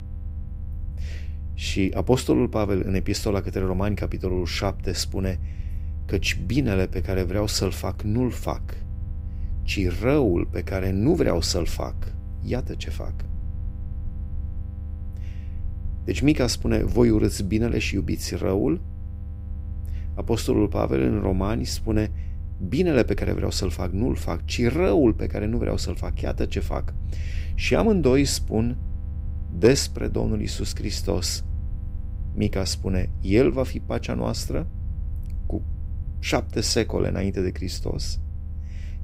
Și Apostolul Pavel, în epistola către Romani, capitolul 7, spune: Căci binele pe care vreau să-l fac, nu-l fac, ci răul pe care nu vreau să-l fac. Iată ce fac. Deci, Mica spune, voi urăți binele și iubiți răul? Apostolul Pavel, în Romani, spune, binele pe care vreau să-l fac, nu-l fac, ci răul pe care nu vreau să-l fac, iată ce fac. Și amândoi spun despre Domnul Isus Hristos. Mica spune, El va fi pacea noastră cu șapte secole înainte de Hristos?